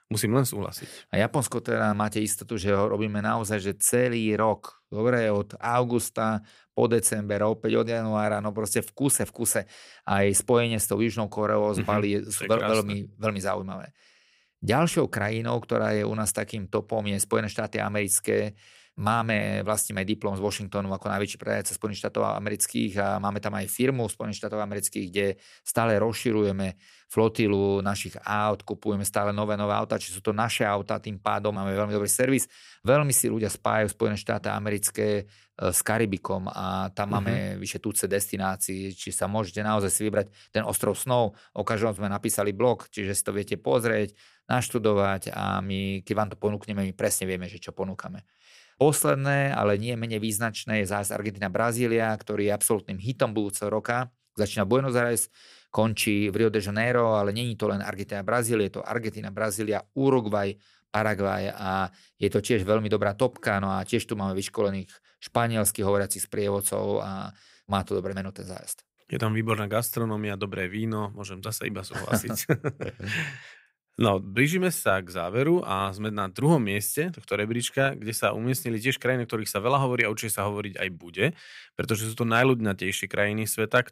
Musím len súhlasiť. A Japonsko teda, máte istotu, že ho robíme naozaj, že celý rok, dobre, od augusta po december, opäť od januára, no proste v kuse, v kuse, aj spojenie s tou Južnou Koreou uh-huh, z Bali je s veľ, veľmi, veľmi zaujímavé. Ďalšou krajinou, ktorá je u nás takým topom, je Spojené štáty americké, Máme vlastne aj diplom z Washingtonu ako najväčší predajca Spojených štátov amerických a máme tam aj firmu Spojených štátov amerických, kde stále rozširujeme flotilu našich aut, kupujeme stále nové, nové auta, či sú to naše auta, tým pádom máme veľmi dobrý servis. Veľmi si ľudia spájajú Spojené štáty americké s Karibikom a tam máme uh-huh. vyše túce destinácií, či sa môžete naozaj si vybrať ten ostrov Snow, O každom sme napísali blog, čiže si to viete pozrieť, naštudovať a my, keď vám to ponúkneme, my presne vieme, že čo ponúkame. Posledné, ale nie menej význačné je zájsť Argentina Brazília, ktorý je absolútnym hitom budúceho roka. Začína Buenos Aires, končí v Rio de Janeiro, ale není to len Argentina Brazília, je to Argentina Brazília, Uruguay, Paraguay a je to tiež veľmi dobrá topka, no a tiež tu máme vyškolených španielských hovoriacich sprievodcov a má to dobre meno ten zájazd. Je tam výborná gastronomia, dobré víno, môžem zase iba súhlasiť. No, blížime sa k záveru a sme na druhom mieste, tohto rebríčka, kde sa umiestnili tiež krajiny, o ktorých sa veľa hovorí a určite sa hovoriť aj bude, pretože sú to najľudnatejšie krajiny sveta,